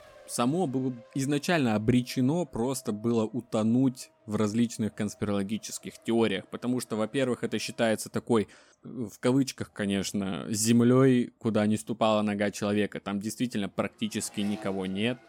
само было изначально обречено просто было утонуть в различных конспирологических теориях, потому что, во-первых, это считается такой, в кавычках, конечно, землей, куда не ступала нога человека, там действительно практически никого нет,